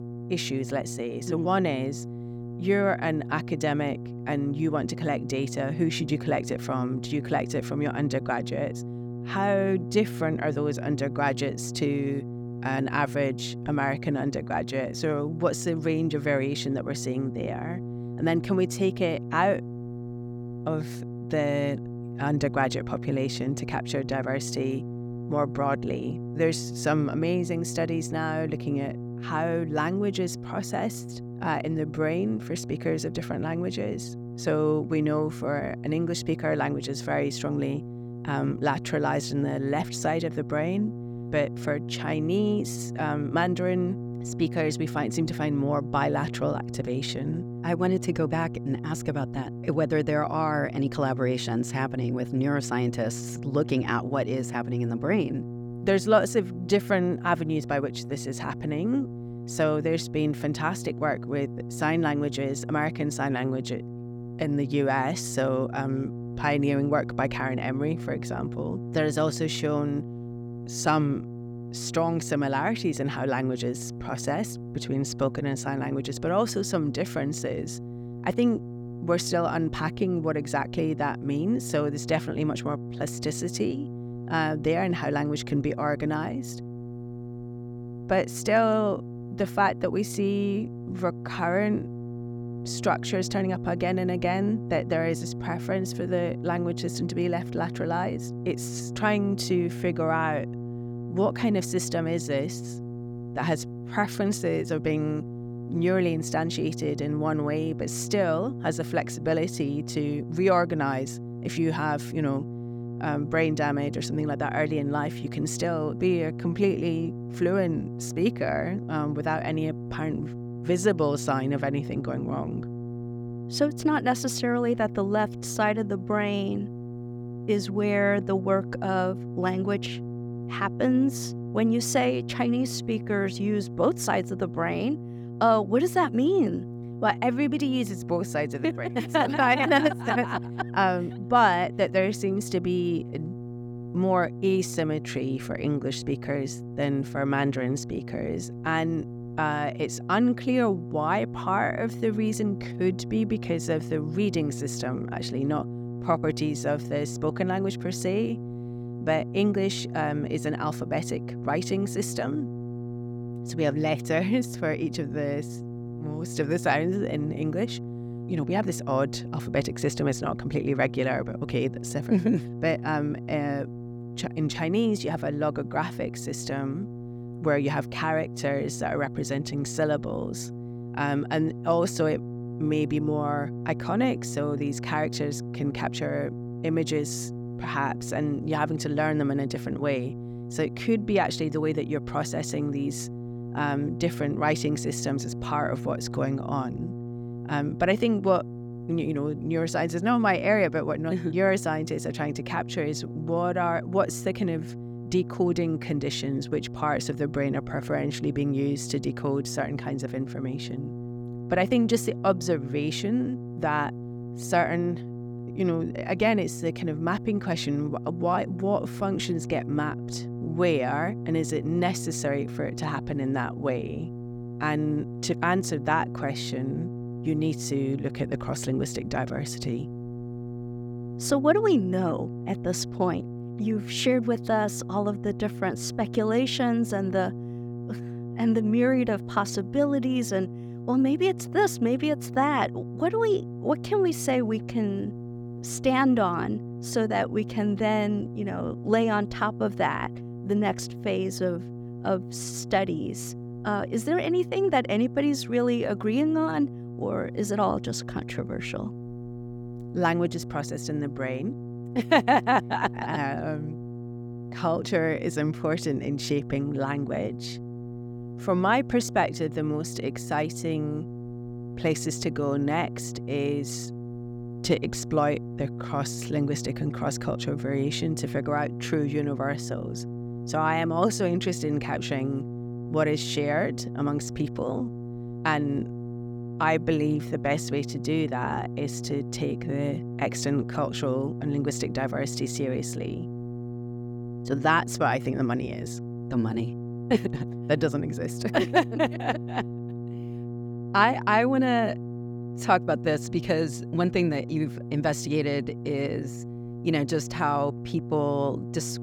issues, let's say. So, mm. one is you're an academic and you want to collect data. Who should you collect it from? Do you collect it from your undergraduates? How different are those undergraduates to an average American undergraduate? So, what's the range of variation that we're seeing there? And then, can we take it out? Of the undergraduate population to capture diversity more broadly. There's some amazing studies now looking at how language is processed uh, in the brain for speakers of different languages. So we know for an English speaker, language is very strongly um, lateralized in the left side of the brain. But for Chinese, um, Mandarin, Speakers, we find seem to find more bilateral activation. I wanted to go back and ask about that: whether there are any collaborations happening with neuroscientists looking at what is happening in the brain. There's lots of different avenues by which this is happening. So there's been fantastic work with sign languages, American Sign Language, in the US. So um, pioneering work by Karen Emery, for example. There's has also shown some. Strong similarities in how language is processed between spoken and sign languages, but also some differences. I think we're still unpacking what exactly that means. So there's definitely much more plasticity uh, there in how language can be organized. But still, the fact that we see recurrent structures turning up again and again, that there is this preference for the language system to be left lateralized, it's trying to figure out. What kind of system is this that has preferences of being neurally instantiated in one way, but still has the flexibility to reorganize? If you have, you know, um, brain damage or something like that early in life, you can still be a completely fluent speaker um, without any apparent visible sign of anything going wrong. So it's not necessarily that the left side of the brain is where the work of language. Happens when you say Chinese speakers use both sides of the brain. Uh, what does that mean? Well, everybody uses both sides of the brain. So <I understand. laughs> um, but that there seems to be more asymmetry for English speakers than for Mandarin speakers. And uh, it's unclear why part of the reason could be because of the reading system, actually, not properties of the spoken language per se but english um, is an alphabetic writing system so we have letters for each of this most of the sounds in english you know we have this odd alphabetic system it's not completely regular but okay that's different but um, uh, in chinese you have a logographic system where you have characters that are representing syllables um, and also it may be more iconic so these characters can capture images perhaps and you're having to learn them in a different way so it could be actually the way that you're processing these um, different writing systems as part of what's going on um, but I think what you know neuroscience is not in my area but what neuroscientists are trying to capture is what are what's the kind of decoding conditions which parts of the brain are preferentially being used to decode certain kinds of information but I think just the observation that certain, you know, again, it's the kind of mapping question: why, what functions get mapped where, and is it necessary for it to happen in that way? And to answer that question, you need to look at the cross-linguistic diversity. So, what do we know at this point? You've shared with us all of the different speculations and the and the myriad of possibilities. And well, maybe it's this, maybe it's that. What do we? What can we say? We can stand on so that we can then, you know lay on top of that the next phase of of studies. Uh, is there anything that anybody's really agreeing on or is it all just controversial? Language is processed in the brain um, Culture is important in shaping language. From my perspective, the most exciting places to go next is, to exploit the cross-linguistic and cross-cultural variation to figure out true universals. So I am also interested in capturing what is shared amongst people. And I believe the best way to do that is to take the extant cultural and linguistic diversity seriously. So that's what I think the money is. The money. that doesn't exist. I I wanna Talk about this because one thing that you've investigated is, you know, just how people